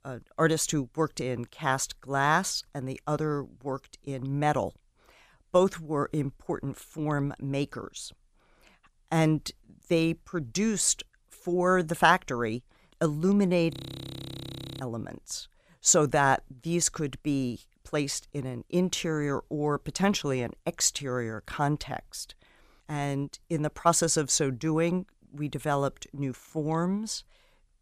an artist who worked in cast glass, and the other worked in metal. Both were important form makers. And they produced for the factory, illuminated elements so that these could be placed in an interior or potentially an exterior context. And in the process of so doing, we developed new forms